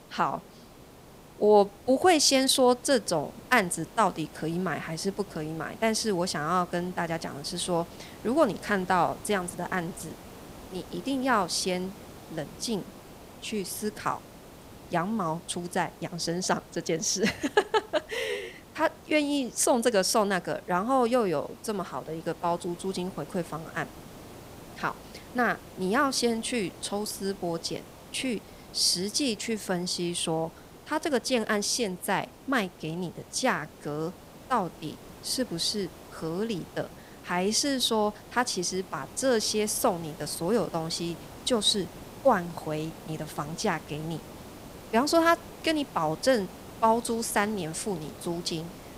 好，我不会先说这种案子到底可以买还是不可以买，但是我想要跟大家讲的是说，如果你看到这样子的案子，你一定要先冷静去思考。羊毛出在羊身上这件事 ，他愿意送这个送那个，然后又有这么好的一个包租租金回馈方案。好，那你要先去抽丝剥茧，去实际去分析说，说他这个建案现在卖给你的价格到底是不是合理的，还是说他其实把这些送你的所有东西，就是灌回你的房价给你。比方说，他跟你保证包租三年付你租金